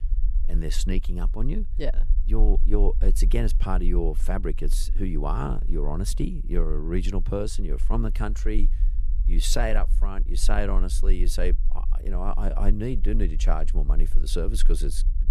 and they're sneaking up on you yeah you're you're it's again it's part of your fabric it's who you are your honesty you're a regional person you're from the country you say it up front. You say it honestly. You say, I, you know, I I need do need to charge more money for the service because it's